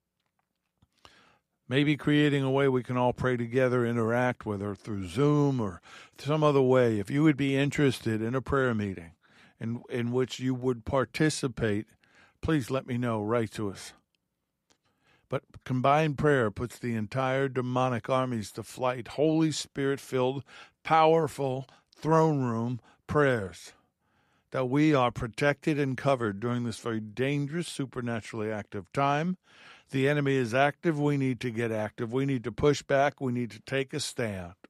Maybe creating a way we can all pray together, interact, whether through Zoom or some other way. If you would be interested in a prayer meeting and in, in which you would participate, please let me know. Write to us. But combined prayer puts the entire demonic armies to flight, Holy Spirit-filled, powerful throne room prayers. That we are protected and covered during this very dangerous, supernaturally active time. The enemy is active, we need to get active, we need to push back, we need to take a stand.